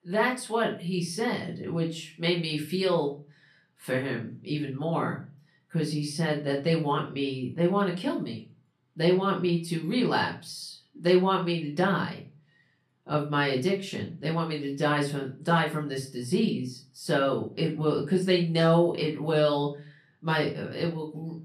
that's what he said, which made me feel for him even more because he said that they want me, they want to kill me. They want me to relapse. They want me to die of my addiction. They want me to die from die from this disease so it will because they know it will my it will